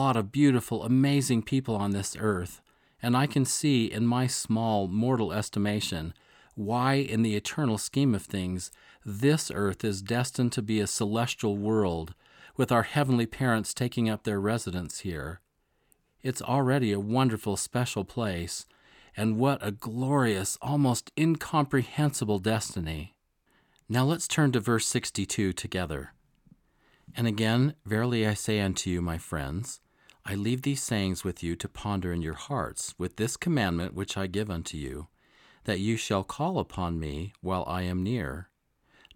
of beautiful, amazing people on this earth. And I can see, in my small, mortal estimation, why, in the eternal scheme of things, this earth is destined to be a celestial world, with our heavenly parents taking up their residence here. It's already a wonderful, special place, and what a glorious, almost incomprehensible destiny. Now let's turn to verse 62 together. And again, verily I say unto you, my friends, I leave these sayings with you to ponder in your hearts with this commandment which I give unto you that you shall call upon me while I am near.